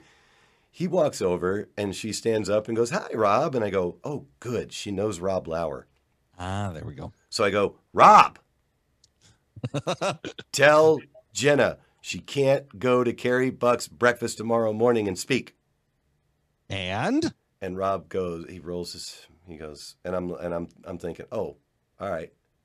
He walks over and she stands up and goes, Hi Rob, and I go, Oh good, she knows Rob Lauer. Ah, there we go. So I go, Rob, tell Jenna she can't go to Carrie Buck's breakfast tomorrow morning and speak. And? And Rob goes, he rolls his he goes, and I'm and I'm I'm thinking, Oh, all right.